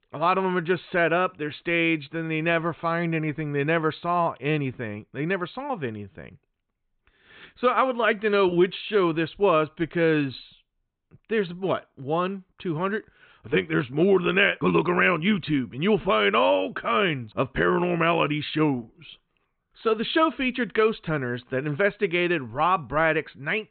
a lot of them are just set up, they're staged, and they never find anything. They never saw anything. They never solve anything. So I would like to know which show this was because there's what? One? Two hundred? I think there's more than that. Go look around YouTube and you'll find all kinds of paranormality shows. So the show featured ghost hunters that investigated Rob Braddock's